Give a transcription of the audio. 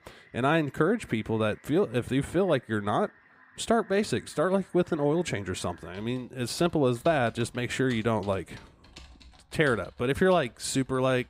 and i encourage people that feel if you feel like you're not start basic start like with an oil change or something i mean as simple as that just make sure you don't like tear it up but if you're like super